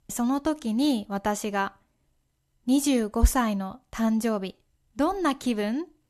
その時に私が「25歳の誕生日どんな気分?」っ